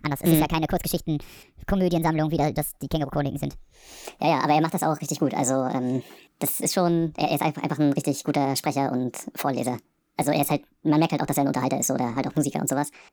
anders, es mm. ist ja keine Kurzgeschichten-Komödiensammlung, wie das die känguru sind. Ja, ja, aber er macht das auch richtig gut. Also, ähm, das ist schon. Er, er ist einfach, einfach ein richtig guter Sprecher und Vorleser. Also, er ist halt. Man merkt halt auch, dass er ein Unterhalter ist so, oder halt auch Musiker und sowas.